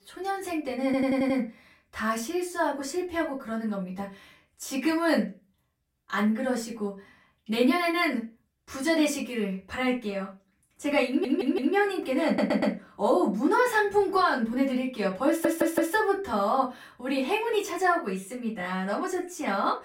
초년생 때는 다 실수하고 실패하고 그러는 겁니다. 지금은 안 그러시고, 내년에는 부자 되시기를 바랄게요. 제가 익명님께는 오, 문화상품권 보내드릴게요. 벌써부터 우리 행운이 찾아오고 있습니다. 너무 좋지요?